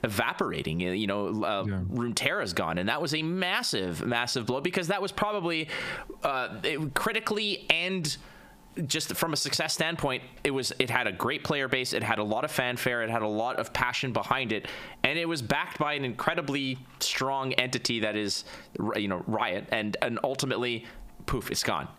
evaporating you know uh, yeah. room terra's gone and that was a massive massive blow because that was probably uh, critically and just from a success standpoint it was it had a great player base it had a lot of fanfare it had a lot of passion behind it and it was backed by an incredibly strong entity that is you know riot and and ultimately poof it's gone